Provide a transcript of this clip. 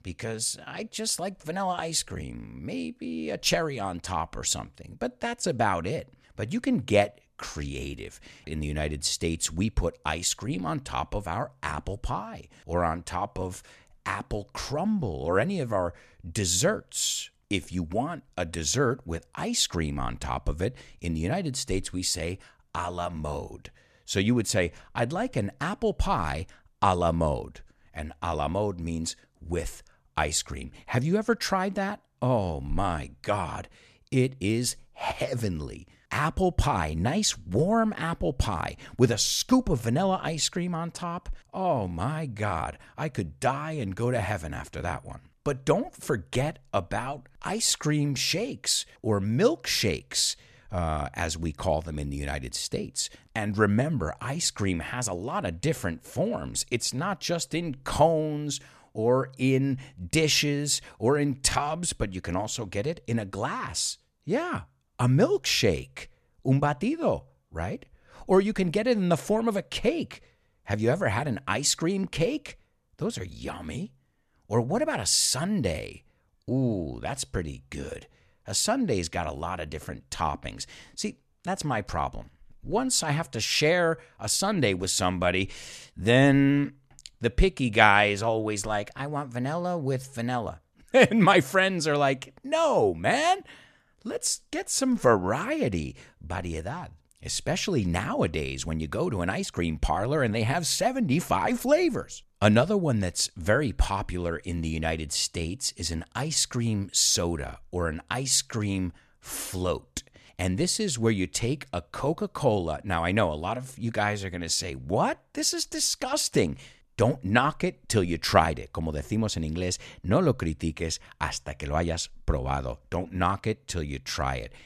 because I just like vanilla ice cream, maybe a cherry on top or something, but that's about it. But you can get creative. In the United States, we put ice cream on top of our apple pie or on top of apple crumble or any of our desserts. If you want a dessert with ice cream on top of it, in the United States, we say a la mode. So, you would say, I'd like an apple pie a la mode. And a la mode means with ice cream. Have you ever tried that? Oh my God, it is heavenly. Apple pie, nice warm apple pie with a scoop of vanilla ice cream on top. Oh my God, I could die and go to heaven after that one. But don't forget about ice cream shakes or milkshakes. Uh, as we call them in the United States. And remember, ice cream has a lot of different forms. It's not just in cones or in dishes or in tubs, but you can also get it in a glass. Yeah, a milkshake, un batido, right? Or you can get it in the form of a cake. Have you ever had an ice cream cake? Those are yummy. Or what about a sundae? Ooh, that's pretty good. A Sunday's got a lot of different toppings. See, that's my problem. Once I have to share a Sunday with somebody, then the picky guy is always like, "I want vanilla with vanilla," and my friends are like, "No, man, let's get some variety, that. Especially nowadays, when you go to an ice cream parlor and they have 75 flavors. Another one that's very popular in the United States is an ice cream soda or an ice cream float. And this is where you take a Coca Cola. Now, I know a lot of you guys are gonna say, What? This is disgusting. Don't knock it till you tried it. Como decimos en inglés, no lo critiques hasta que lo hayas probado. Don't knock it till you try it.